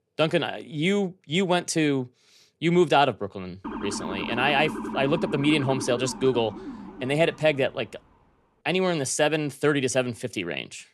Duncan, you you went to, you moved out of Brooklyn recently, and I I, I looked up the median home sale just Google, and they had it pegged at like, anywhere in the seven thirty to seven fifty range,